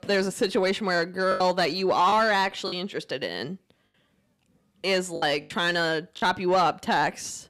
there's a situation where a girl that you are actually interested in is like trying to chop you up text